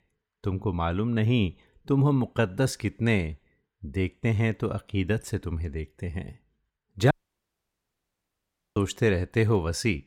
तुमको मालूम नहीं तुम हो मुक़दस कितने देखते हैं तो अकीदत से तुम्हें देखते हैं जाने सोचते रहते हो वसी